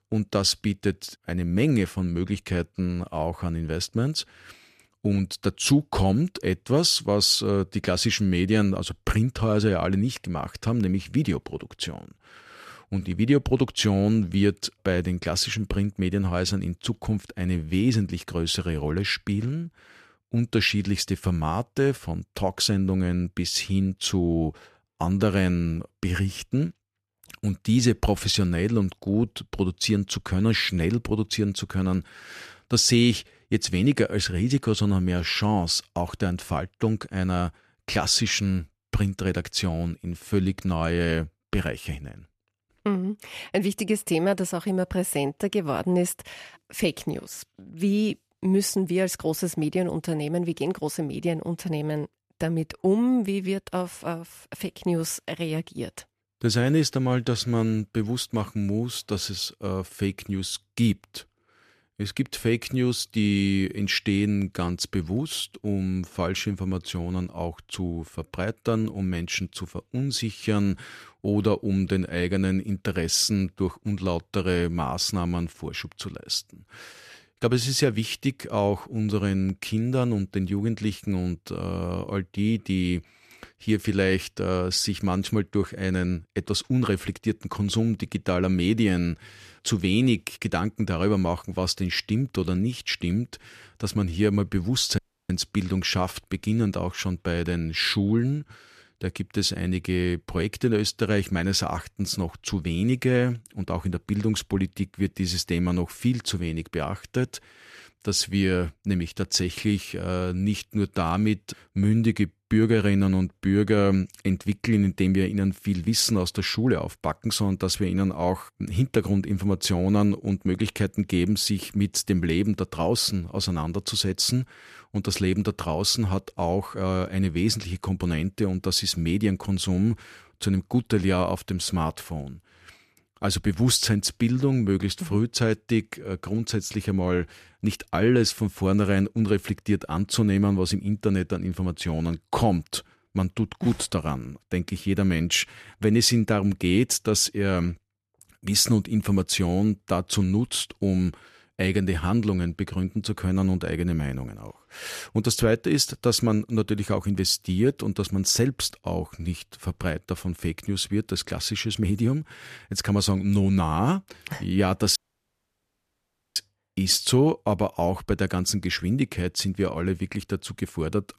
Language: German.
und das bietet eine Menge von Möglichkeiten auch an Investments. Und dazu kommt etwas, was die klassischen Medien, also Printhäuser ja alle nicht gemacht haben, nämlich Videoproduktion. Und die Videoproduktion wird bei den klassischen Printmedienhäusern in Zukunft eine wesentlich größere Rolle spielen. Unterschiedlichste Formate von Talksendungen bis hin zu anderen Berichten. Und diese professionell und gut produzieren zu können, schnell produzieren zu können, das sehe ich jetzt weniger als Risiko, sondern mehr als Chance, auch der Entfaltung einer klassischen Printredaktion in völlig neue Bereiche hinein. Ein wichtiges Thema, das auch immer präsenter geworden ist, Fake News. Wie müssen wir als großes Medienunternehmen, wie gehen große Medienunternehmen damit um? Wie wird auf, auf Fake News reagiert? Das eine ist einmal, dass man bewusst machen muss, dass es äh, Fake News gibt. Es gibt Fake News, die entstehen ganz bewusst, um falsche Informationen auch zu verbreitern, um Menschen zu verunsichern oder um den eigenen Interessen durch unlautere Maßnahmen Vorschub zu leisten. Ich glaube, es ist sehr wichtig, auch unseren Kindern und den Jugendlichen und äh, all die, die hier vielleicht äh, sich manchmal durch einen etwas unreflektierten Konsum digitaler Medien zu wenig Gedanken darüber machen, was denn stimmt oder nicht stimmt, dass man hier mal Bewusstseinsbildung schafft, beginnend auch schon bei den Schulen. Da gibt es einige Projekte in Österreich, meines Erachtens noch zu wenige und auch in der Bildungspolitik wird dieses Thema noch viel zu wenig beachtet dass wir nämlich tatsächlich nicht nur damit mündige Bürgerinnen und Bürger entwickeln, indem wir ihnen viel Wissen aus der Schule aufpacken, sondern dass wir ihnen auch Hintergrundinformationen und Möglichkeiten geben, sich mit dem Leben da draußen auseinanderzusetzen. Und das Leben da draußen hat auch eine wesentliche Komponente und das ist Medienkonsum zu einem guten Jahr auf dem Smartphone. Also Bewusstseinsbildung, möglichst frühzeitig, grundsätzlich einmal nicht alles von vornherein unreflektiert anzunehmen, was im Internet an Informationen kommt. Man tut gut daran, denke ich jeder Mensch, wenn es ihn darum geht, dass er Wissen und Information dazu nutzt, um eigene Handlungen begründen zu können und eigene Meinungen auch. Und das zweite ist, dass man natürlich auch investiert und dass man selbst auch nicht Verbreiter von Fake News wird, das klassisches Medium. Jetzt kann man sagen, no na. Ja, das ist so, aber auch bei der ganzen Geschwindigkeit sind wir alle wirklich dazu gefordert,